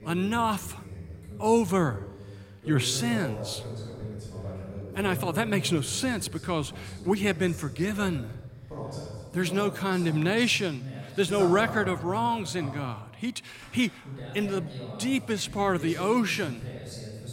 enough. Over your sins. And I thought, that makes no sense because we have been forgiven. There's no condemnation. There's no record of wrongs in God. He, he in the deepest part of the ocean,